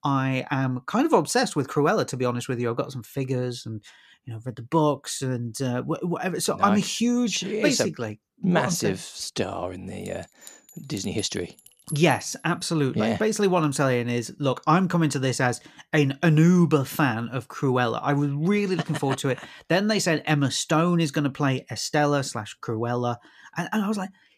I am kind of obsessed with Cruella, to be honest with you. I've got some figures and, you know, I've read the books and uh, whatever. So no, I'm a huge, basically. A massive star in the uh, Disney history. Yes, absolutely. Yeah. Basically, what I'm saying is, look, I'm coming to this as an, an uber fan of Cruella. I was really looking forward to it. Then they said Emma Stone is going to play Estella slash Cruella, and, and I was like, th-